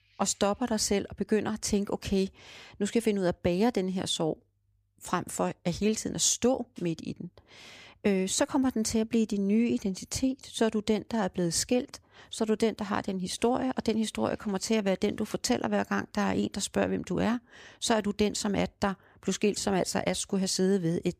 og stopper dig selv og begynder at tænke, okay, nu skal jeg finde ud af at bære den her sorg, frem for at hele tiden at stå midt i den, øh, så kommer den til at blive din nye identitet, så er du den, der er blevet skilt, så er du den, der har den historie, og den historie kommer til at være den, du fortæller, hver gang der er en, der spørger, hvem du er, så er du den, som er der, blev skilt, som altså at skulle have siddet ved et